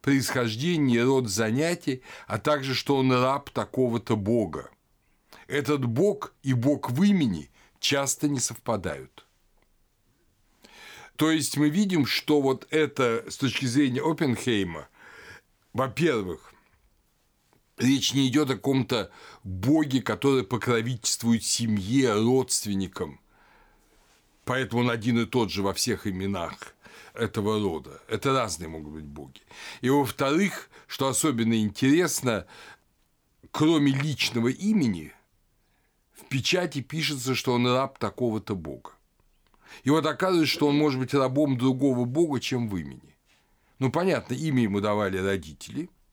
происхождение, род занятий, а также, что он раб такого-то бога. Этот бог и бог в имени часто не совпадают. То есть мы видим, что вот это с точки зрения Опенхейма, во-первых, Речь не идет о каком-то боге, который покровительствует семье, родственникам. Поэтому он один и тот же во всех именах этого рода. Это разные могут быть боги. И во-вторых, что особенно интересно, кроме личного имени, в печати пишется, что он раб такого-то бога. И вот оказывается, что он может быть рабом другого бога, чем в имени. Ну, понятно, имя ему давали родители –